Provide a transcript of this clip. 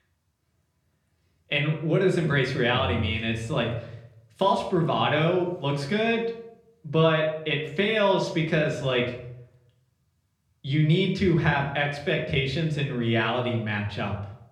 And what does embrace reality mm-hmm. mean? It's like false bravado looks good, but it fails because, like, you need to have expectations in reality match up